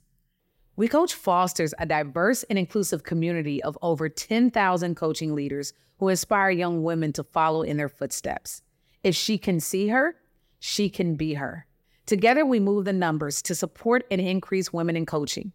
We coach fosters a diverse and inclusive community of over 10,000 coaching leaders who inspire young women to follow in their footsteps. If she can see her, she can be her. Together we move the numbers to support and increase women in coaching.